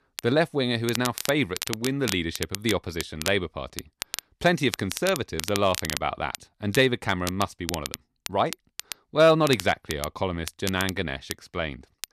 the left winger who is now favourite to win the leadership of the opposition Labour Party. Plenty of Conservatives are laughing about that, and David Cameron must be one of them, right? Well, not exactly, our columnist Janan Ganesh explained.